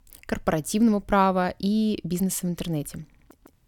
корпоративного права и бизнеса в интернете.